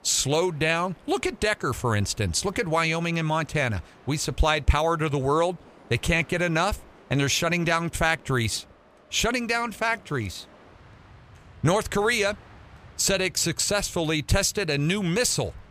slowed down. Look at Decker, for instance. Look at Wyoming and Montana. We supplied power to the world, they can't get enough, and they're shutting down factories. Shutting down factories. North Korea said it successfully tested a new missile